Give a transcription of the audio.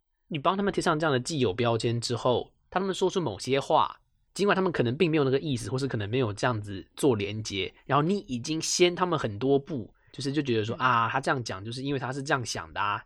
，你帮他们贴上这样的既有标签之后，他们说出某些话，尽管他们可能并没有那个意思，或是可能没有这样子做连接，然后你已经先他们很多步，就是就觉得说啊，他这样讲就是因为他是这样想的，啊